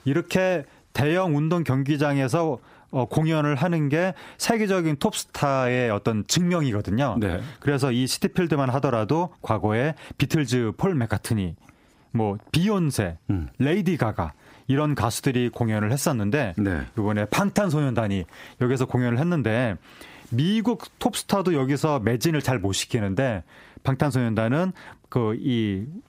이렇게 대형 운동 경기장에서 어 공연을 하는 게 세계적인 톱스타의 어떤 증명이거든요. 네. 그래서 이 시티필드만 하더라도 과거에 비틀즈, 폴 메카트니, 뭐 비욘세, 음. 레이디 가가 이런 가수들이 공연을 했었는데 네. 이번에 방탄소년단이 여기서 공연을 했는데 미국 톱스타도 여기서 매진을 잘못 시키는데 방탄소년단은 그이